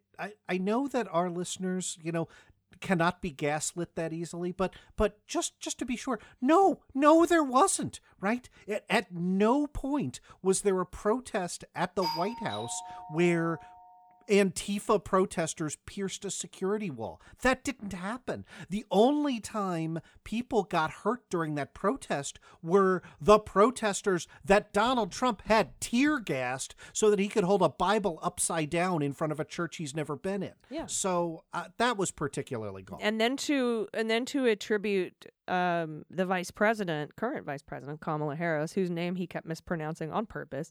I I know that our listeners you know cannot be gaslit that easily, but but just just to be sure, no, no, there wasn't. Right? It, at no point was there a protest at the White House where. Antifa protesters pierced a security wall. That didn't happen. The only time people got hurt during that protest were the protesters that Donald Trump had tear gassed so that he could hold a Bible upside down in front of a church he's never been in. Yeah. So uh, that was particularly gone. And then to and then to attribute um, the vice president, current vice president Kamala Harris, whose name he kept mispronouncing on